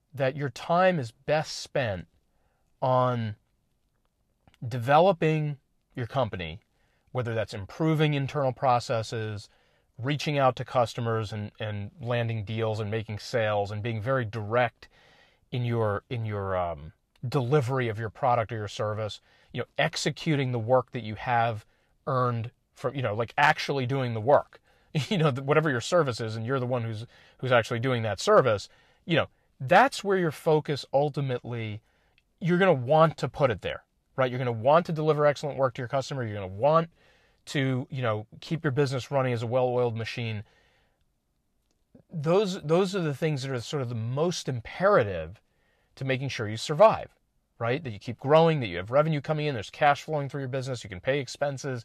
that your time is best spent on developing your company, whether that's improving internal processes. Reaching out to customers and and landing deals and making sales and being very direct in your in your um delivery of your product or your service, you know executing the work that you have earned from you know like actually doing the work you know whatever your service is and you're the one who's who's actually doing that service you know that's where your focus ultimately you're going to want to put it there right you're going to want to deliver excellent work to your customer you're going to want. To you know keep your business running as a well oiled machine, those, those are the things that are sort of the most imperative to making sure you survive, right that you keep growing, that you have revenue coming in, there 's cash flowing through your business, you can pay expenses,